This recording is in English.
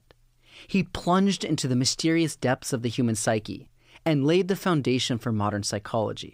He plunged into the mysterious depths of the human psyche and laid the foundation for modern psychology.